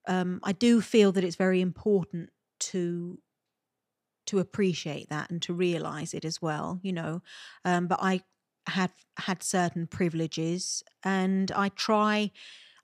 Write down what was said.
I do feel that it's very important to to appreciate that and to realise it as well. You know, um, but I have had certain privileges and i try